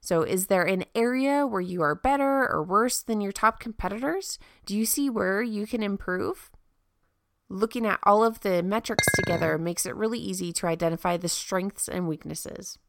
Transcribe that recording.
So, is there an area where you are better or worse than your top competitors? Do you see where you can improve? Looking at all of the metrics together makes it really easy to identify the strengths and weaknesses.